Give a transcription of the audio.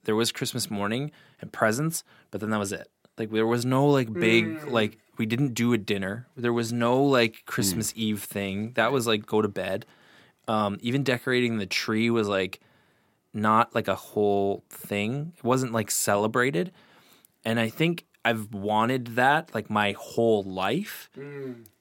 there was christmas morning and presents but then that was it like there was no like big mm. like we didn't do a dinner there was no like christmas mm. eve thing that was like go to bed um even decorating the tree was like not like a whole thing it wasn't like celebrated and i think i've wanted that like my whole life mm